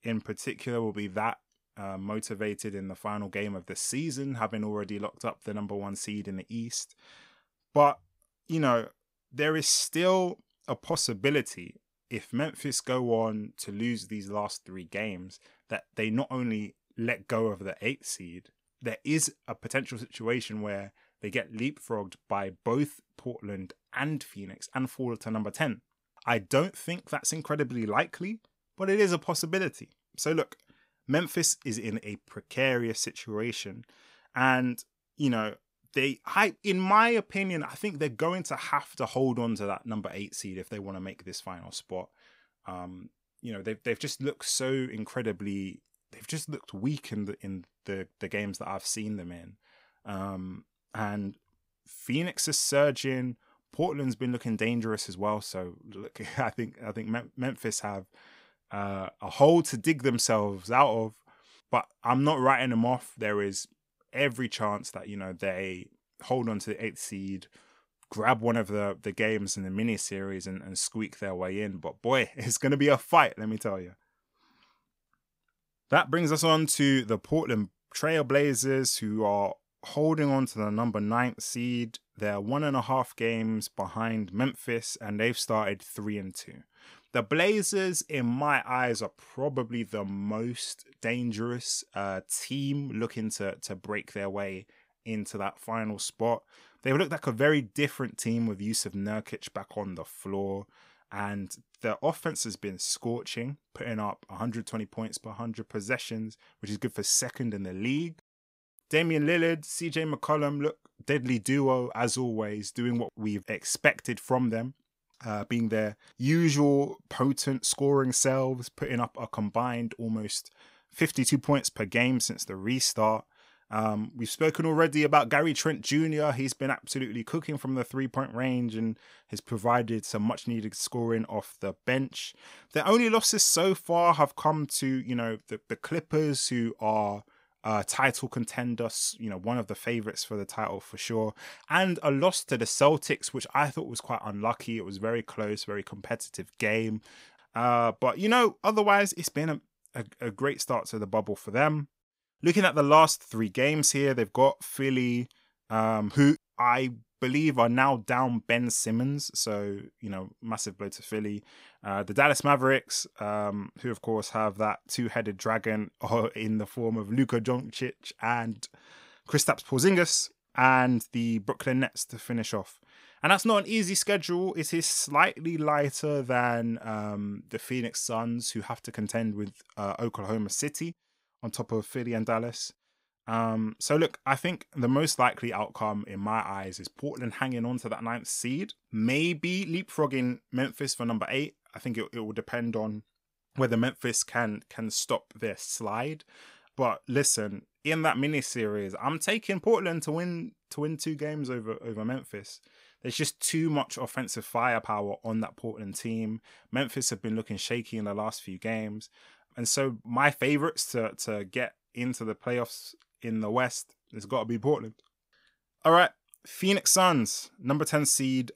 in particular, will be that uh, motivated in the final game of the season, having already locked up the number one seed in the East. But you know there is still a possibility if Memphis go on to lose these last three games that they not only let go of the eighth seed. There is a potential situation where they get leapfrogged by both Portland and Phoenix and fall to number 10. I don't think that's incredibly likely, but it is a possibility. So, look, Memphis is in a precarious situation. And, you know, they I, in my opinion, I think they're going to have to hold on to that number eight seed if they want to make this final spot. Um, You know, they've, they've just looked so incredibly they've just looked weak in the, in the the games that i've seen them in um, and phoenix is surging portland's been looking dangerous as well so look, i think i think Mem- memphis have uh, a hole to dig themselves out of but i'm not writing them off there is every chance that you know they hold on to the 8th seed grab one of the the games in the miniseries, series and, and squeak their way in but boy it's going to be a fight let me tell you that brings us on to the Portland Trail Blazers, who are holding on to the number ninth seed. They're one and a half games behind Memphis, and they've started three and two. The Blazers, in my eyes, are probably the most dangerous uh, team looking to, to break their way into that final spot. They look like a very different team with use of Nurkic back on the floor. And the offense has been scorching, putting up 120 points per 100 possessions, which is good for second in the league. Damian Lillard, CJ McCollum look deadly duo as always, doing what we've expected from them, uh, being their usual potent scoring selves, putting up a combined almost 52 points per game since the restart. Um, we've spoken already about Gary Trent Jr. He's been absolutely cooking from the three-point range and has provided some much-needed scoring off the bench. The only losses so far have come to, you know, the, the Clippers, who are uh, title contenders, you know, one of the favourites for the title for sure, and a loss to the Celtics, which I thought was quite unlucky. It was very close, very competitive game. Uh, but, you know, otherwise, it's been a, a, a great start to the bubble for them. Looking at the last three games here, they've got Philly, um, who I believe are now down Ben Simmons. So, you know, massive blow to Philly. Uh, the Dallas Mavericks, um, who of course have that two-headed dragon uh, in the form of Luka Doncic and Kristaps Porzingis and the Brooklyn Nets to finish off. And that's not an easy schedule. It is slightly lighter than um, the Phoenix Suns, who have to contend with uh, Oklahoma City. On top of Philly and Dallas, um, so look, I think the most likely outcome in my eyes is Portland hanging on to that ninth seed, maybe leapfrogging Memphis for number eight. I think it, it will depend on whether Memphis can can stop their slide. But listen, in that mini series, I'm taking Portland to win to win two games over over Memphis. There's just too much offensive firepower on that Portland team. Memphis have been looking shaky in the last few games. And so my favourites to, to get into the playoffs in the West has got to be Portland. All right, Phoenix Suns, number ten seed,